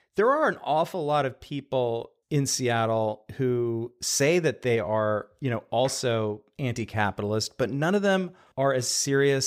there are an awful lot of people in seattle who say that they are you know also anti-capitalist but none of them are as